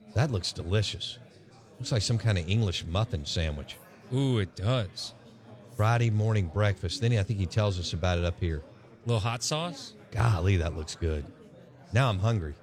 That looks delicious. Looks like some kind of English muffin sandwich. Ooh, it does. Friday morning breakfast. Then I think he tells us about it up here. A little hot sauce. Golly, that looks good. Now I'm hungry.